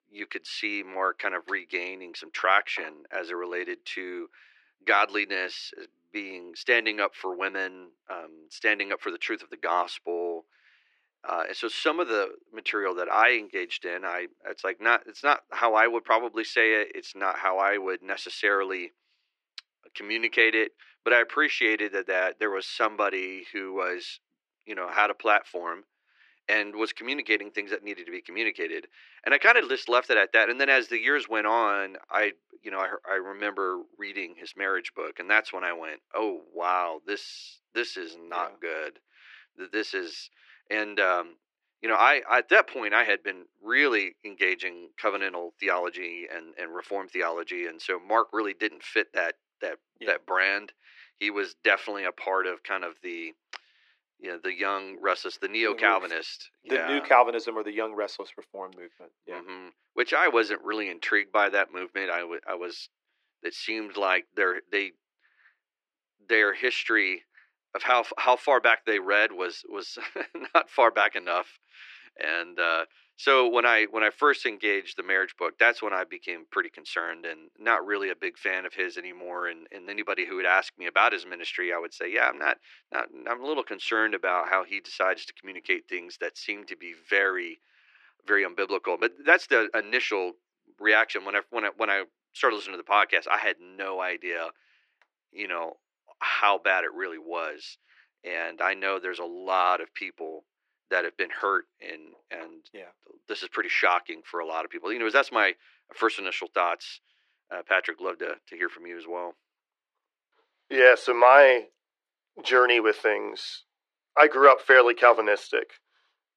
you could see more kind of regaining some traction as it related to godliness being standing up for women um, standing up for the truth of the gospel uh, and so some of the material that i engaged in i it's like not it's not how i would probably say it it's not how i would necessarily communicate it but i appreciated that, that there was somebody who was you know had a platform and was communicating things that needed to be communicated and i kind of just left it at that and then as the years went on i you know i, I remember reading his marriage book and that's when i went oh wow this this is not yeah. good this is and um you know i at that point i had been really engaging covenantal theology and and reform theology and so mark really didn't fit that that yeah. that brand he was definitely a part of kind of the yeah, the young restless, the neo-Calvinist, the yeah. new Calvinism, or the young restless reform movement. Yeah, mm-hmm. which I wasn't really intrigued by that movement. I, w- I was, it seemed like their they, their history of how how far back they read was was not far back enough, and. uh so when I, when I first engaged the marriage book that's when i became pretty concerned and not really a big fan of his anymore and, and anybody who would ask me about his ministry i would say yeah i'm not, not i'm a little concerned about how he decides to communicate things that seem to be very very unbiblical but that's the initial reaction when i when i, when I started listening to the podcast i had no idea you know how bad it really was and i know there's a lot of people that have been hurt and and yeah. this is pretty shocking for a lot of people You as know, that's my first initial thoughts uh, patrick love to, to hear from you as well yeah so my journey with things i grew up fairly calvinistic